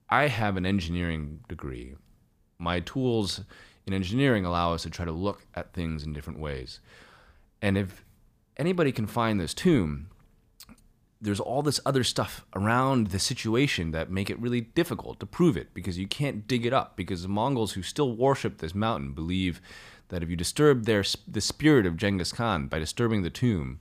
I have an engineering degree. My tools in engineering allow us to try to look at things in different ways. And if anybody can find this tomb, there's all this other stuff around the situation that make it really difficult to prove it because you can't dig it up because the Mongols who still worship this mountain believe that if you disturb their, the spirit of Genghis Khan by disturbing the tomb,